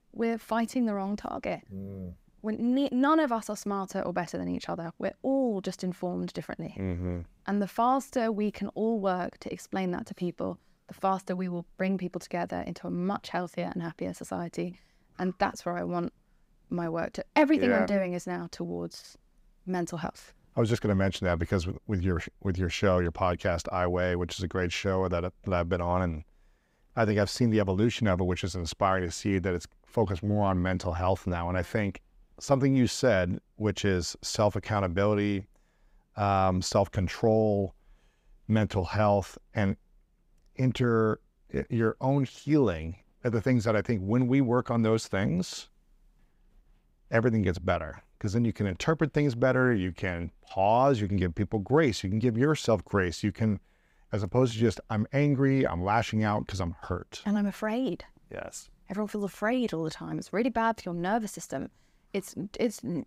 we're fighting the wrong target. Mm. When ne- None of us are smarter or better than each other. We're all just informed differently. Mm-hmm. And the faster we can all work to explain that to people, the faster we will bring people together into a much healthier and happier society. And that's where I want. My work, to everything yeah. I'm doing, is now towards mental health. I was just going to mention that because with your with your show, your podcast, I Way, which is a great show that I've been on, and I think I've seen the evolution of it, which is inspiring to see that it's focused more on mental health now. And I think something you said, which is self accountability, um, self control, mental health, and enter your own healing, are the things that I think when we work on those things. Everything gets better because then you can interpret things better. You can pause, you can give people grace. You can give yourself grace. You can, as opposed to just I'm angry, I'm lashing out because I'm hurt and I'm afraid. yes, everyone feels afraid all the time. It's really bad for your nervous system. it's It's